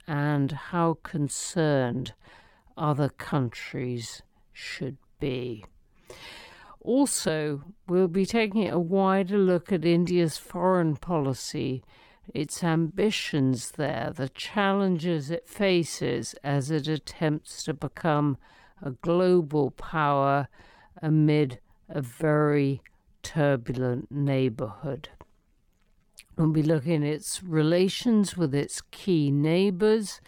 and how concerned other countries should be. Also, we'll be taking a wider look at India's foreign policy, its ambitions there, the challenges it faces as it attempts to become a global power amid a very turbulent neighbourhood. We'll be looking at its relations with its key neighbors,